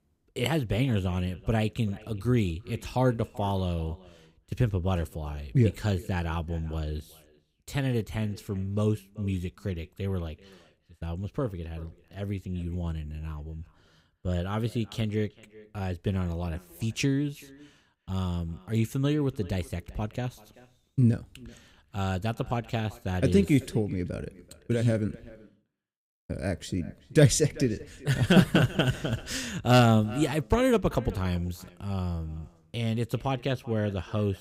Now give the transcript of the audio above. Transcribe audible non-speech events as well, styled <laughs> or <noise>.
it has bangers on it but i can agree it's hard to follow to pimp a butterfly yes. because that album was 10 out of 10s for most music critics they were like this album was perfect it had everything you'd want in an album but obviously kendrick uh, has been on a lot of features um are you familiar with the dissect podcast no uh that's a podcast that i is, think you told me about it but he, i haven't I actually dissected it <laughs> <laughs> um, yeah i brought it up a couple times um, and it's a podcast where the